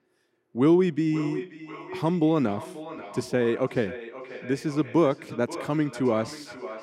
Will we be humble enough to say, "Okay, this is a book that's coming to us